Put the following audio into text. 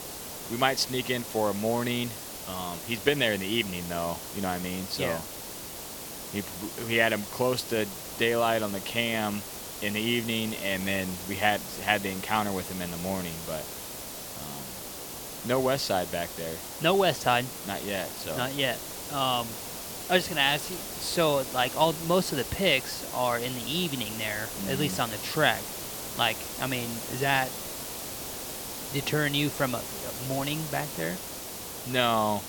we might sneak in for a morning. Um, he's been there in the evening, though. You know what I mean? so yeah he we had him close to daylight on the cam in the evening, and then we had had the encounter with him in the morning, but um, no west side back there, no west side not yet, so not yet um, I was just gonna ask you so like all most of the picks are in the evening there mm-hmm. at least on the trek, like i mean is that deter you from a, a morning back there no,